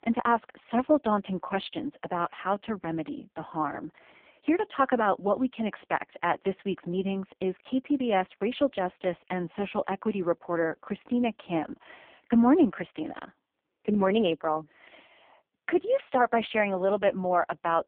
and to ask several daunting questions about how to remedy the harm. Here to talk about what we can expect at this week's meetings is KPBS racial justice and social equity reporter Christina Kim. Good morning, Christina. Good morning, April. Could you start by sharing a little bit more about